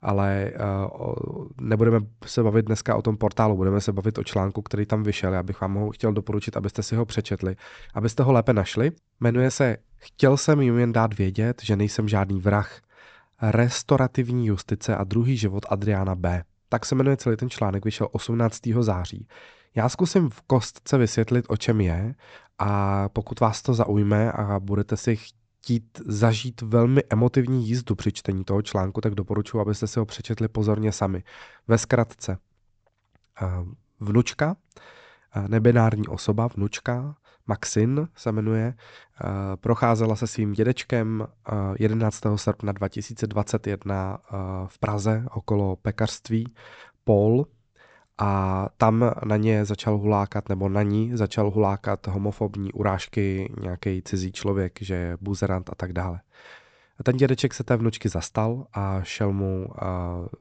Ale nebudeme se bavit dneska o tom portálu, budeme se bavit o článku, který tam vyšel. Já bych vám ho chtěl doporučit, abyste si ho přečetli, abyste ho lépe našli. Jmenuje se Chtěl jsem jim jen dát vědět, že nejsem žádný vrah. Restorativní justice a druhý život Adriána B. Tak se jmenuje celý ten článek, vyšel 18. září. Já zkusím v kostce vysvětlit, o čem je, a pokud vás to zaujme a budete si chtít zažít velmi emotivní jízdu při čtení toho článku, tak doporučuju, abyste si ho přečetli pozorně sami. Ve zkratce, vnučka nebinární osoba, vnučka, Maxin se jmenuje, procházela se svým dědečkem 11. srpna 2021 v Praze okolo pekařství Pol a tam na ně začal hulákat, nebo na ní začal hulákat homofobní urážky nějaký cizí člověk, že je buzerant a tak dále. A ten dědeček se té vnučky zastal a šel mu